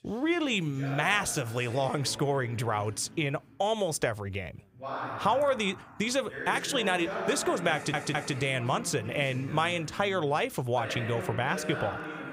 really massively long scoring droughts in almost every game. How are the these have actually not? This goes back to Dan Munson and my entire life of watching go for basketball.